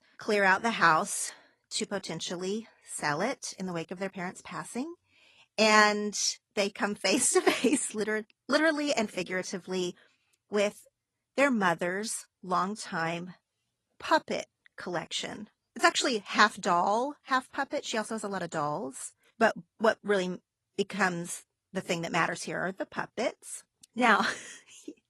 clear out the house to potentially sell it in the wake of their parents' passing. And they come face to face, literally and figuratively, with their mother's longtime puppet collection. It's actually half doll, half puppet. She also has a lot of dolls. But what really Becomes the thing that matters here are the puppets. Now,